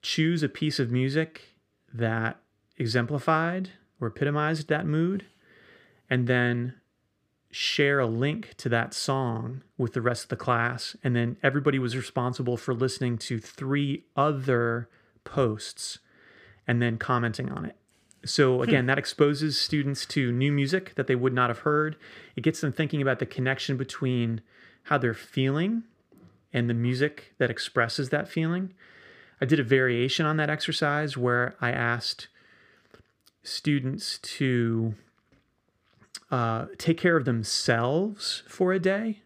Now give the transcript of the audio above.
choose a piece of music that exemplified or epitomized that mood, and then share a link to that song with the rest of the class. And then everybody was responsible for listening to three other posts and then commenting on it. So, again, that exposes students to new music that they would not have heard. It gets them thinking about the connection between how they're feeling and the music that expresses that feeling. I did a variation on that exercise where I asked students to uh, take care of themselves for a day.